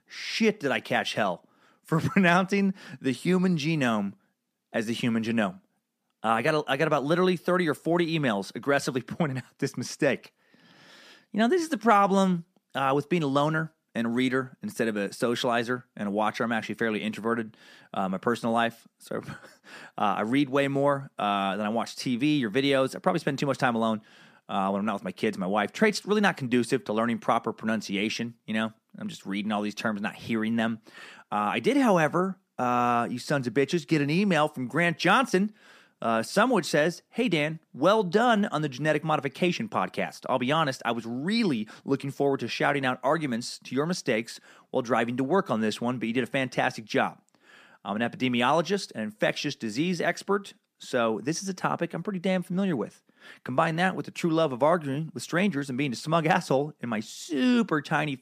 shit, did I catch hell for pronouncing the human genome as the human genome. Uh, I got a, I got about literally 30 or 40 emails aggressively pointing out this mistake. You know, this is the problem uh, with being a loner and a reader instead of a socializer and a watcher. I'm actually fairly introverted uh, my personal life. So uh, I read way more uh, than I watch TV, your videos. I probably spend too much time alone. Uh, when I'm not with my kids, my wife, traits really not conducive to learning proper pronunciation. You know, I'm just reading all these terms, not hearing them. Uh, I did, however, uh, you sons of bitches, get an email from Grant Johnson. Uh, some which says, "Hey Dan, well done on the genetic modification podcast." I'll be honest; I was really looking forward to shouting out arguments to your mistakes while driving to work on this one. But you did a fantastic job. I'm an epidemiologist, an infectious disease expert, so this is a topic I'm pretty damn familiar with combine that with the true love of arguing with strangers and being a smug asshole in my super tiny